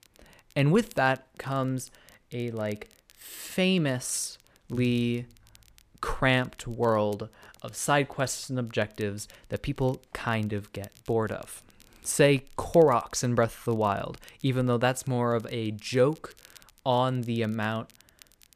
and with that comes a like famously cramped world of side quests and objectives that people kind of get bored of. Say Koroks in Breath of the Wild, even though that's more of a joke on the amount